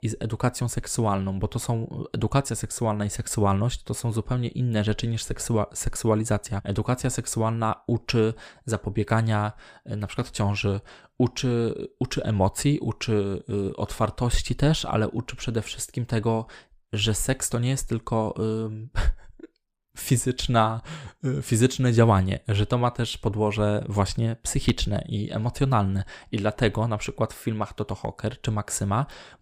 i z edukacją seksualną, bo to są edukacja seksualna i seksualność to są zupełnie inne rzeczy niż seksua- seksualizacja. Edukacja seksualna uczy zapobiegania e, na przykład ciąży, uczy, uczy emocji, uczy e, otwartości też, ale uczy przede wszystkim tego. Że seks to nie jest tylko yy, fizyczna, yy, fizyczne działanie, że to ma też podłoże właśnie psychiczne i emocjonalne. I dlatego, na przykład, w filmach Toto Hawker czy Maksyma